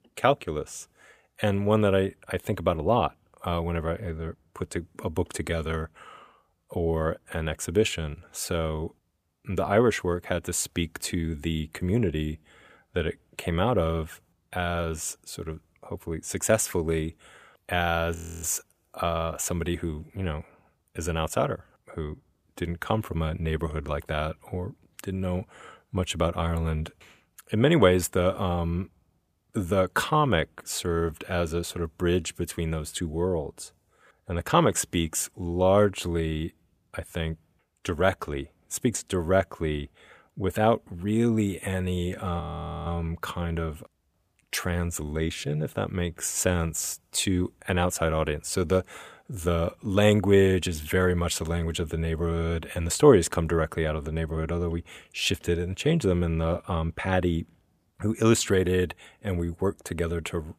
calculus and one that i I think about a lot uh, whenever I either put to, a book together or an exhibition so the Irish work had to speak to the community that it came out of as sort of hopefully successfully as uh, somebody who you know is an outsider who didn 't come from a neighborhood like that or didn't know much about Ireland in many ways the um, the comic served as a sort of bridge between those two worlds and the comic speaks largely i think directly speaks directly without really any um, kind of translation if that makes sense to an outside audience so the the language is very much the language of the neighborhood and the stories come directly out of the neighborhood although we shifted and changed them and the um Patty who illustrated and we worked together to